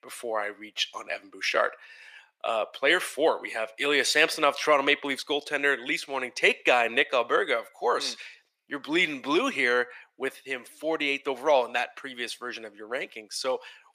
before I reach on Evan Bouchard. Uh, player four, we have Ilya Samsonov, Toronto Maple Leafs goaltender. Least warning take guy, Nick Alberga. Of course, mm. you're bleeding blue here with him, 48th overall in that previous version of your ranking. So,